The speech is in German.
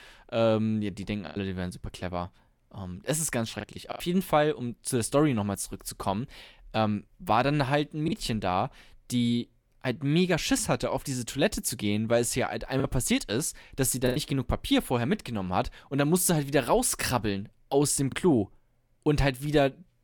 Ähm, ja, die denken alle, die wären super clever. Es ähm, ist ganz schrecklich. Auf jeden Fall, um zur Story nochmal zurückzukommen, ähm, war dann halt ein Mädchen da, die halt mega schiss hatte, auf diese Toilette zu gehen, weil es ja halt einmal passiert ist, dass sie dann nicht genug Papier vorher mitgenommen hat und dann musst du halt wieder rauskrabbeln aus dem Klo und halt wieder